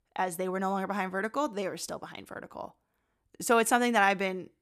as they were no longer behind vertical, they were still behind vertical. So it's something that I've been